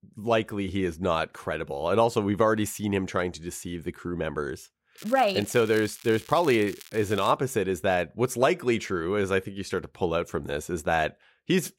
likely he is not credible. And also we've already seen him trying to deceive the crew members. Right. And so there's, there's probably a, is an opposite is that what's likely true as I think you start to pull out from this is that he's,